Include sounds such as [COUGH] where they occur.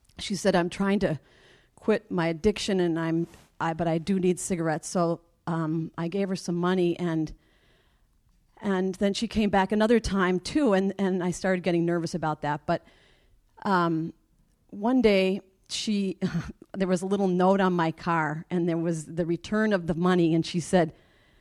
she said, "I'm trying to quit my addiction, and I'm, I, but I do need cigarettes." So um, I gave her some money, and, and then she came back another time, too, and, and I started getting nervous about that, but um, one day, she [LAUGHS] there was a little note on my car, and there was the return of the money. And she said,